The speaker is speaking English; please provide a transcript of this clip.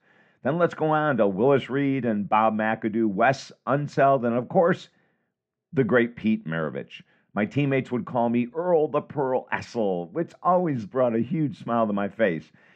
Then let's go on to Willis Reed and Bob McAdoo, Wes Unseld, and of course, the great Pete Maravich. My teammates would call me Earl the Pearl Essel, which always brought a huge smile to my face,